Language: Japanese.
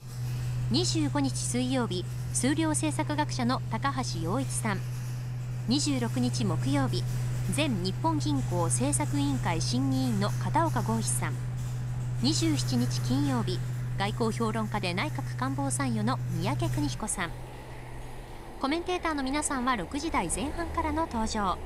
織さん。25日水曜日、数量政策学者の高橋洋一さん。26日木曜日、全日本銀行政策委員会審議員の片岡豪一さん。27日金曜日、外交評論家で内閣官房参与の三宅邦彦さんコメンテーターの皆さんは六時台前半からの登場